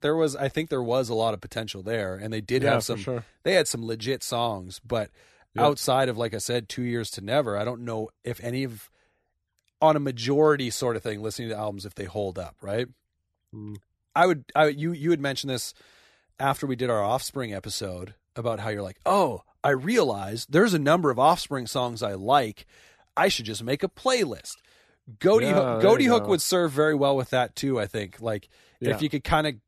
there was i think there was a lot of potential there and they did yeah, have some sure. they had some legit songs but yeah. outside of like i said two years to never i don't know if any of on a majority sort of thing listening to albums if they hold up right mm. i would I, you you had mentioned this after we did our offspring episode about how you're like oh i realize there's a number of offspring songs i like i should just make a playlist go to yeah, hook would serve very well with that too i think like yeah. if you could kind of